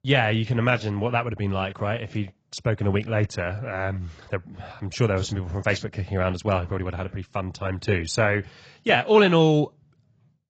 Yeah, you can imagine what that would have been like, right? If he'd spoken a week later, um, there, I'm sure there were some people from Facebook kicking around as well. who probably would have had a pretty fun time too. So, yeah, all in all,